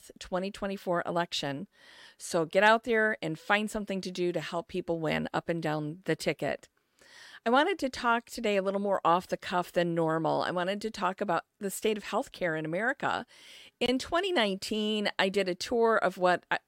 election. So get out there and find something to do to help people win up and down the ticket. I wanted to talk today a little more off the cuff than normal. I wanted to talk about the state of healthcare in America. In 2019, I did a tour of what